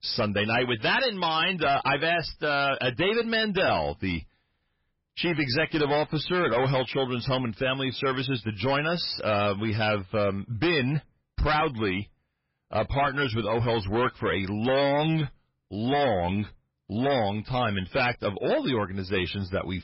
sunday night with that in mind uh, i've asked uh, uh, david mandel the chief executive officer at ohel children's home and family services to join us uh, we have um, been proudly uh, partners with ohel's work for a long long Long time. In fact, of all the organizations that we